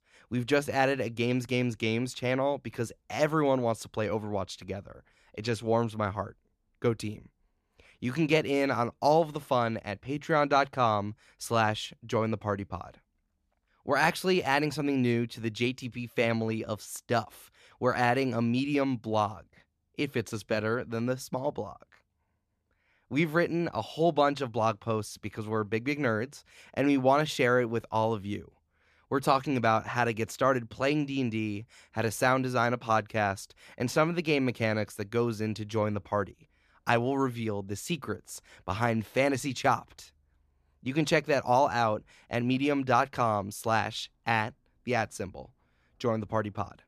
we've just added a games games games channel because everyone wants to play overwatch together it just warms my heart go team you can get in on all of the fun at patreon.com slash join the party pod we're actually adding something new to the jtp family of stuff we're adding a medium blog it fits us better than the small blog we've written a whole bunch of blog posts because we're big big nerds and we want to share it with all of you we're talking about how to get started playing d&d how to sound design a podcast and some of the game mechanics that goes in to join the party i will reveal the secrets behind fantasy chopped you can check that all out at medium.com slash at the at symbol join the party pod